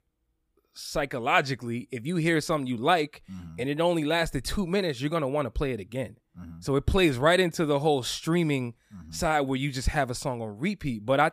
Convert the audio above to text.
psychologically if you hear something you like mm-hmm. and it only lasted two minutes you're going to want to play it again mm-hmm. so it plays right into the whole streaming mm-hmm. side where you just have a song on repeat but i